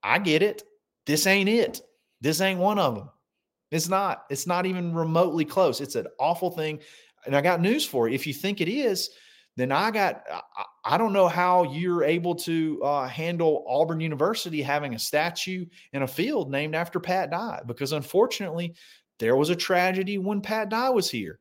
I get it. This ain't it. This ain't one of them. It's not, it's not even remotely close. It's an awful thing. And I got news for you. If you think it is, then I got, I don't know how you're able to uh, handle Auburn university having a statue in a field named after Pat Dye, because unfortunately there was a tragedy when Pat Dye was here